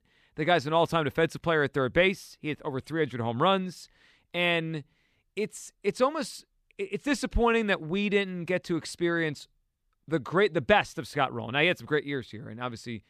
The guy's an all time defensive player at third base. He hit over 300 home runs, and it's it's almost it's disappointing that we didn't get to experience the great the best of Scott Rowland. I had some great years here, and obviously